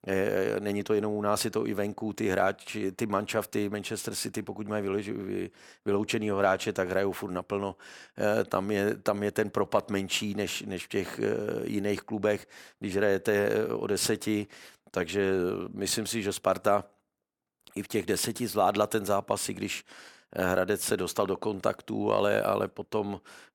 není to jenom u nás, je to i venku, ty hráči, ty, mančaf, ty Manchester City, pokud mají vyloučený hráče, tak hrajou furt naplno. Tam je, tam je, ten propad menší než, než v těch jiných klubech, když hrajete o deseti, takže myslím si, že Sparta i v těch deseti zvládla ten zápas, i když Hradec se dostal do kontaktu, ale, ale potom